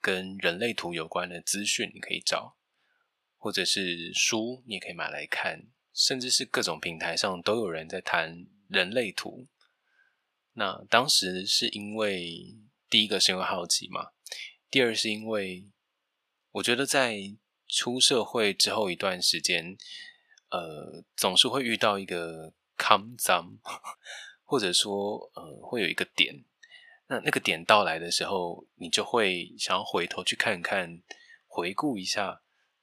跟人类图有关的资讯，你可以找，或者是书，你也可以买来看，甚至是各种平台上都有人在谈人类图。那当时是因为第一个是因为好奇嘛，第二是因为我觉得在出社会之后一段时间，呃，总是会遇到一个康脏，或者说呃，会有一个点。那那个点到来的时候，你就会想要回头去看看，回顾一下